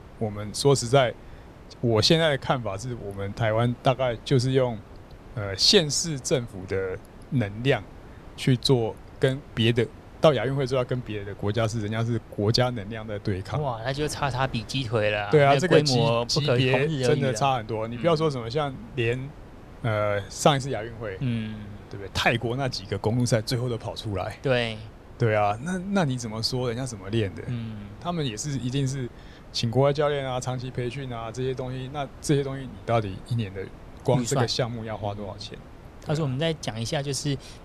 我们说实在，我现在的看法是，我们台湾大概就是用呃现市政府的能量去做跟别的到亚运会之后跟别的国家是人家是国家能量在对抗。哇，那就差差比鸡腿了。对啊，这个规模级别真的差很多、嗯。你不要说什么像连。呃，上一次亚运会，嗯，对不对？泰国那几个公路赛，最后都跑出来。对，对啊，那那你怎么说？人家怎么练的？嗯，他们也是，一定是请国外教练啊，长期培训啊，这些东西。那这些东西，你到底一年的光这个项目要花多少钱？到时候我们再讲一下，就是